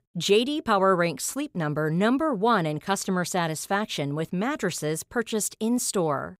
JD Power ranks Sleep Number number one in customer satisfaction with mattresses purchased in store.